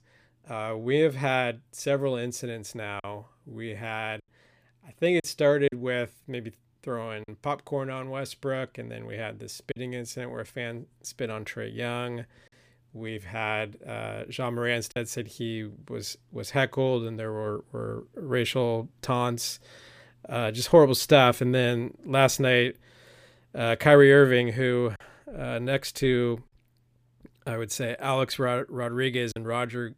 Uh, we have had several incidents now. We had, I think it started with maybe throwing popcorn on Westbrook. And then we had the spitting incident where a fan spit on Trey Young. We've had uh, Jean instead said he was, was heckled and there were, were racial taunts, uh, just horrible stuff. And then last night, uh, Kyrie Irving, who uh, next to. I would say Alex Rod- Rodriguez and Roger